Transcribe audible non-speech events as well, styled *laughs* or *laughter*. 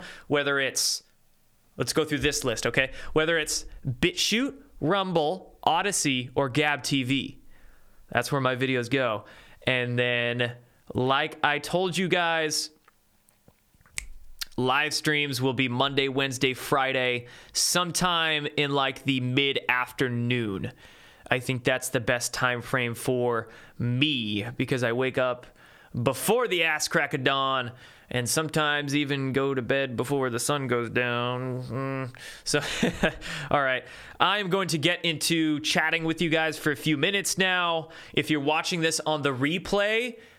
Whether it's, let's go through this list, okay? Whether it's BitChute, Rumble, Odyssey, or Gab TV, that's where my videos go. And then, like I told you guys, live streams will be Monday, Wednesday, Friday. Sometime in like the mid afternoon, I think that's the best time frame for me because I wake up before the ass crack of dawn and sometimes even go to bed before the sun goes down. So, *laughs* all right, I'm going to get into chatting with you guys for a few minutes now. If you're watching this on the replay,